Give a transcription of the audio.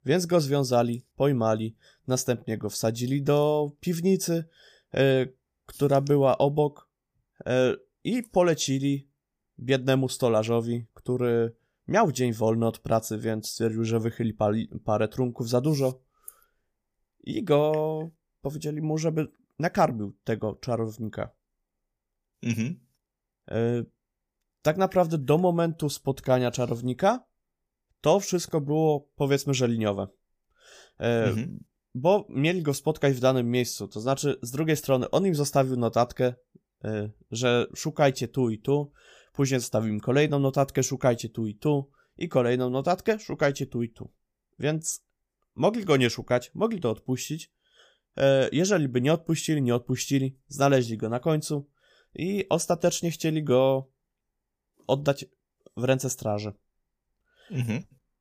więc go związali, pojmali. Następnie go wsadzili do piwnicy, e, która była obok e, i polecili biednemu stolarzowi, który miał dzień wolny od pracy, więc stwierdził, że wychyli parę trunków za dużo. I go powiedzieli mu, żeby nakarmił tego czarownika. Mhm. E, tak naprawdę, do momentu spotkania czarownika, to wszystko było powiedzmy, że liniowe, e, mhm. bo mieli go spotkać w danym miejscu. To znaczy, z drugiej strony, on im zostawił notatkę, e, że szukajcie tu i tu. Później zostawił im kolejną notatkę, szukajcie tu i tu. I kolejną notatkę, szukajcie tu i tu. Więc. Mogli go nie szukać, mogli to odpuścić. E, jeżeli by nie odpuścili, nie odpuścili. Znaleźli go na końcu i ostatecznie chcieli go oddać w ręce straży. Mm-hmm.